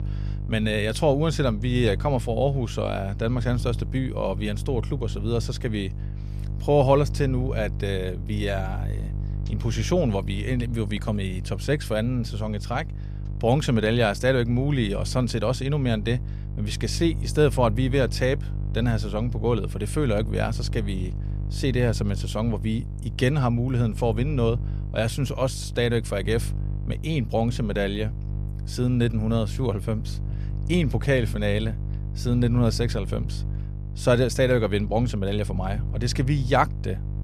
Men jeg tror, uanset om vi kommer fra Aarhus og er Danmarks anden største by, og vi er en stor klub osv., så, så skal vi prøve at holde os til nu, at vi er i en position, hvor vi er kommet i top 6 for anden sæson i træk. Bronzemedaljer er stadigvæk mulige, og sådan set også endnu mere end det. Men vi skal se, i stedet for at vi er ved at tabe den her sæson på gulvet, for det føler jeg ikke, vi er, så skal vi se det her som en sæson, hvor vi igen har muligheden for at vinde noget. Og jeg synes også stadigvæk for AGF, med én bronzemedalje, siden 1997. En pokalfinale siden 1996. Så er det stadigvæk at vinde bronzemedalje for mig. Og det skal vi jagte